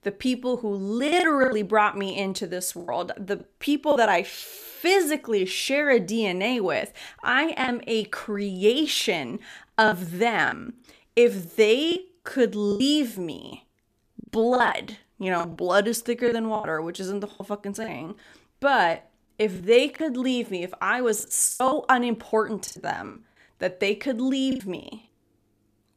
the people who literally brought me into this world, the people that I physically share a DNA with, I am a creation of them. If they could leave me blood, you know, blood is thicker than water, which isn't the whole fucking saying. But if they could leave me, if I was so unimportant to them that they could leave me,